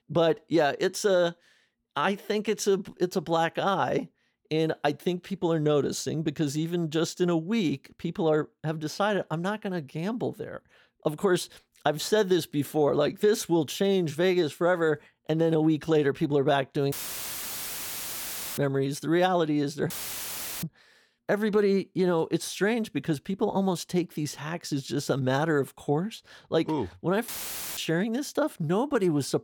but yeah it's a i think it's a it's a black eye and i think people are noticing because even just in a week people are have decided i'm not going to gamble there of course i've said this before like this will change vegas forever and then a week later people are back doing memories the reality is they're Everybody, you know, it's strange because people almost take these hacks as just a matter of course. Like Ooh. when I first sharing this stuff, nobody was